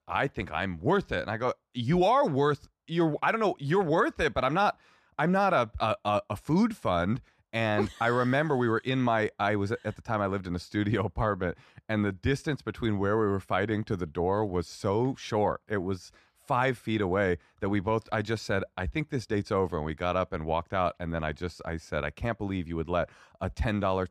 I think I'm worth it. And I go, You are worth you I don't know, you're worth it, but I'm not i'm not a, a, a food fund and i remember we were in my i was at the time i lived in a studio apartment and the distance between where we were fighting to the door was so short it was five feet away that we both i just said i think this date's over and we got up and walked out and then i just i said i can't believe you would let a